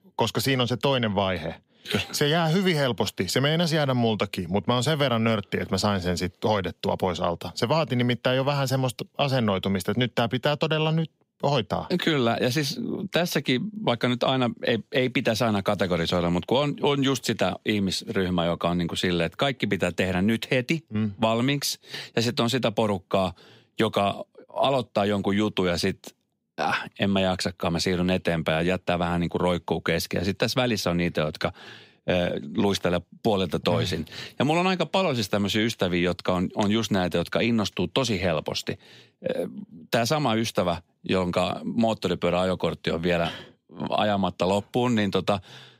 koska siinä on se toinen vaihe. Se jää hyvin helposti. Se meidän jäädä multakin, mutta mä oon sen verran nörtti, että mä sain sen sitten hoidettua pois alta. Se vaati nimittäin jo vähän semmoista asennoitumista, että nyt tää pitää todella nyt hoitaa. Kyllä, ja siis tässäkin, vaikka nyt aina ei, ei pitäisi aina kategorisoida, mutta kun on, on just sitä ihmisryhmää, joka on niin silleen, että kaikki pitää tehdä nyt heti, mm. valmiiksi, ja sitten on sitä porukkaa, joka aloittaa jonkun jutun ja sitten en mä jaksakaan, mä siirryn eteenpäin ja jättää vähän niin kuin roikkuu Sitten tässä välissä on niitä, jotka luistella puolelta toisin. Mm. Ja mulla on aika paljon siis tämmöisiä ystäviä, jotka on, on just näitä, jotka innostuu tosi helposti. Tämä sama ystävä, jonka moottoripyöräajokortti on vielä ajamatta loppuun, niin tota,